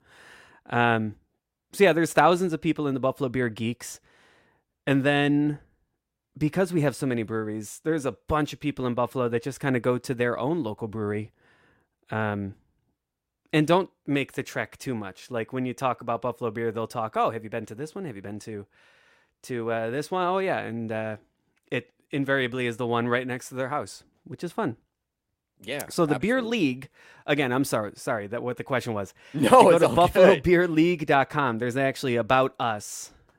Um, so yeah, there's thousands of people in the Buffalo Beer Geeks, and then because we have so many breweries there's a bunch of people in buffalo that just kind of go to their own local brewery um and don't make the trek too much like when you talk about buffalo beer they'll talk oh have you been to this one have you been to to uh, this one? Oh, yeah and uh, it invariably is the one right next to their house which is fun yeah so the absolutely. beer league again i'm sorry sorry that what the question was no go it's to okay. buffalobeerleague.com there's actually about us